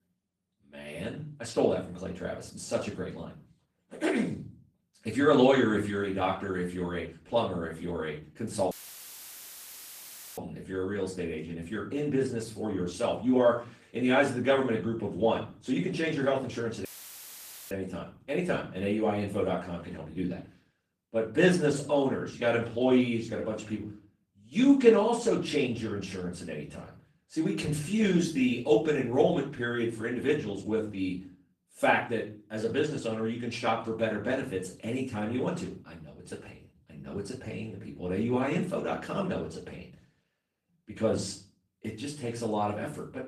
man. i stole that from clay travis. It was such a great line. If you're a lawyer, if you're a doctor, if you're a plumber, if you're a consultant, if you're a real estate agent, if you're in business for yourself, you are in the eyes of the government a group of one. So you can change your health insurance at any time. Anytime, and auiinfo.com can help you do that. But business owners, you got employees, you got a bunch of people. You can also change your insurance at any time. See, we confuse the open enrollment period for individuals with the fact that as a business owner you can shop for better benefits anytime you want to i know it's a pain i know it's a pain the people at auiinfo.com know it's a pain because it just takes a lot of effort but